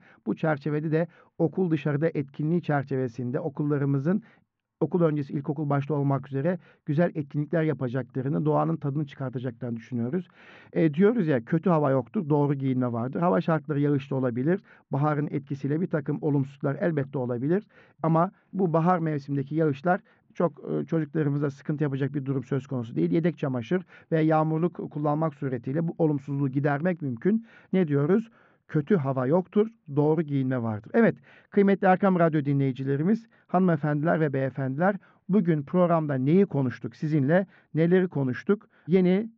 Bu çerçevede de okul dışarıda etkinliği çerçevesinde okullarımızın Okul öncesi, ilkokul başta olmak üzere güzel etkinlikler yapacaklarını, doğanın tadını çıkartacaklarını düşünüyoruz. E, diyoruz ya kötü hava yoktur, doğru giyinme vardır. Hava şartları yağışlı olabilir. Baharın etkisiyle bir takım olumsuzluklar elbette olabilir. Ama bu bahar mevsimindeki yağışlar çok çocuklarımıza sıkıntı yapacak bir durum söz konusu değil. Yedek çamaşır ve yağmurluk kullanmak suretiyle bu olumsuzluğu gidermek mümkün. Ne diyoruz? kötü hava yoktur, doğru giyinme vardır. Evet, kıymetli Erkam Radyo dinleyicilerimiz, hanımefendiler ve beyefendiler, bugün programda neyi konuştuk sizinle, neleri konuştuk? Yeni